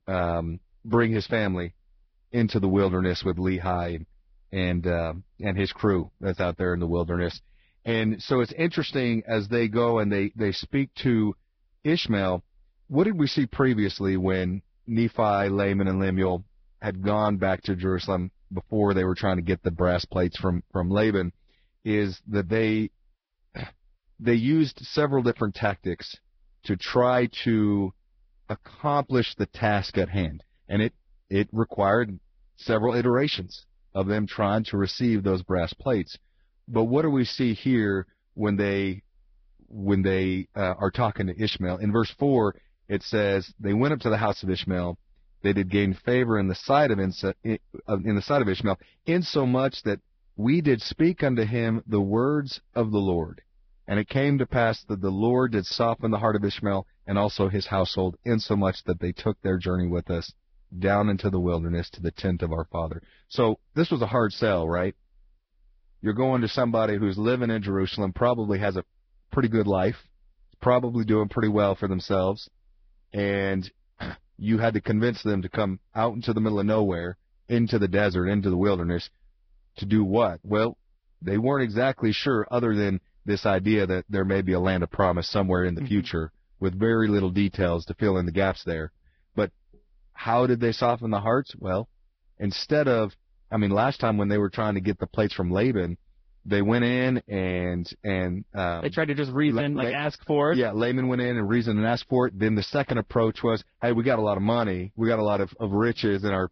bring his family into the wilderness with Lehi and, and, uh, and his crew that's out there in the wilderness and so it's interesting as they go and they, they speak to ishmael what did we see previously when nephi laman and lemuel had gone back to jerusalem before they were trying to get the brass plates from, from laban is that they they used several different tactics to try to accomplish the task at hand and it it required several iterations of them trying to receive those brass plates but what do we see here when they, when they uh, are talking to Ishmael? In verse four, it says they went up to the house of Ishmael. They did gain favor in the sight of in the sight of Ishmael, insomuch that we did speak unto him the words of the Lord. And it came to pass that the Lord did soften the heart of Ishmael and also his household, insomuch that they took their journey with us down into the wilderness to the tent of our father. So this was a hard sell, right? You're going to somebody who's living in Jerusalem, probably has a pretty good life, probably doing pretty well for themselves. And you had to convince them to come out into the middle of nowhere, into the desert, into the wilderness to do what? Well, they weren't exactly sure, other than this idea that there may be a land of promise somewhere in the mm-hmm. future with very little details to fill in the gaps there. But how did they soften the hearts? Well, instead of I mean, last time when they were trying to get the plates from Laban, they went in and and um, they tried to just reason, la- la- like ask for it. Yeah, Laban went in and reasoned and asked for it. Then the second approach was, hey, we got a lot of money, we got a lot of, of riches in our